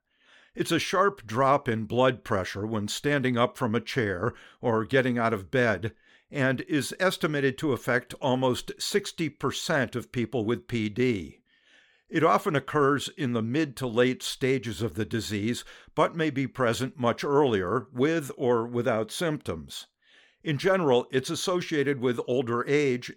it's a sharp drop in blood pressure when standing up from a chair or getting out of bed and is estimated to affect almost 60% of people with pd it often occurs in the mid to late stages of the disease but may be present much earlier with or without symptoms in general it's associated with older age